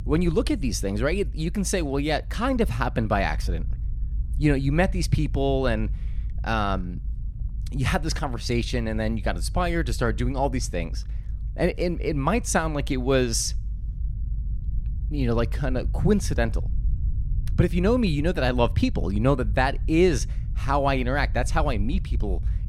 when you look at these things, right, you can say, "Well, yeah, it kind of happened by accident." You know, you met these people, and um, you had this conversation, and then you got inspired to start doing all these things, and it might sound like it was. You know, like kind of coincidental. But if you know me, you know that I love people. You know that that is how I interact. That's how I meet people.